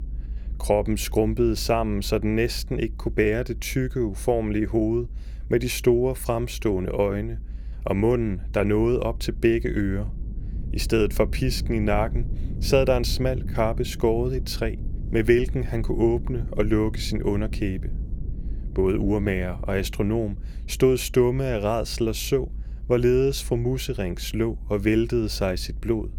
Kroppen skrumpede sammen, så den næsten ikke kunne bære det tykke, uformelige hoved med de store, fremstående øjne og munden, der nåede op til begge ører. I stedet for pisken i nakken, sad der en smal kappe skåret i et træ, med hvilken han kunne åbne og lukke sin underkæbe. Både urmager og astronom stod stumme af radsel og så, hvorledes fru Musering slog og væltede sig i sit blod.